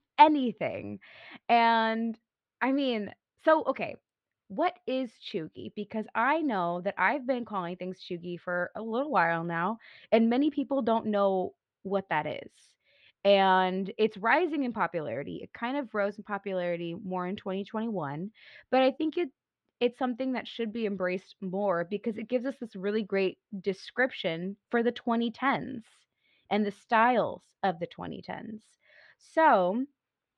anything. And I mean, so okay, what is chuggy? Because I know that I've been calling things chuggy for a little while now and many people don't know what that is. And it's rising in popularity. It kind of rose in popularity more in 2021, but I think it it's something that should be embraced more because it gives us this really great description for the 2010s and the styles of the 2010s. So,